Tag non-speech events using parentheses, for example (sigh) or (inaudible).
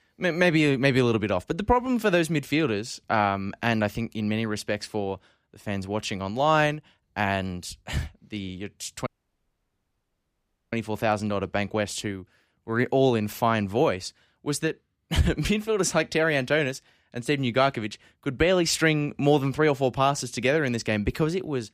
maybe maybe a little bit off. But the problem for those midfielders, um, and I think in many respects for the fans watching online and the twenty four thousand dollar Bankwest, who were all in fine voice, was that (laughs) midfielders like Terry Antonis and Steven Yugakovic could barely string more than three or four passes together in this game because it was